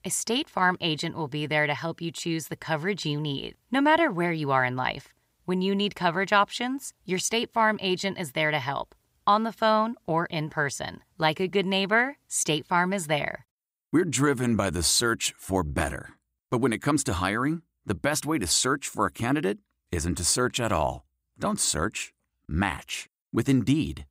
a State Farm agent will be there to help you choose the coverage you need. No matter where you are in life, when you need coverage options, your State Farm agent is there to help, on the phone or in person. Like a good neighbor, State Farm is there. We're driven by the search for better. But when it comes to hiring, the best way to search for a candidate? isn't to search at all. Don't search, match. With Indeed,